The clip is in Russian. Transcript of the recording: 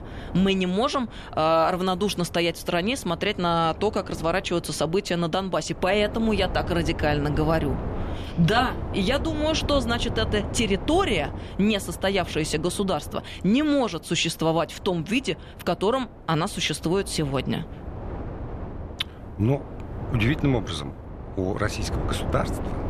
Мы не можем э, равнодушно стоять в стороне, смотреть на то, как разворачиваются события на Донбассе. Поэтому я так радикально говорю. Да. И я думаю, что значит, эта территория, несостоявшееся государство, не может существовать в том виде, в котором она существует сегодня. Но удивительным образом, у российского государства